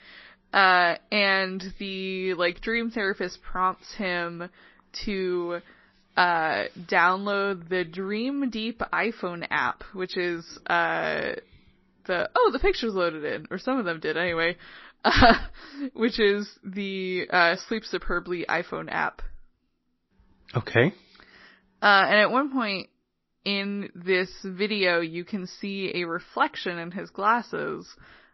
and the like dream therapist prompts him to uh, Download the Dream Deep iPhone app, which is uh, the. Oh, the pictures loaded in, or some of them did anyway. Uh, which is the uh, Sleep Superbly iPhone app. Okay. Uh, and at one point in this video, you can see a reflection in his glasses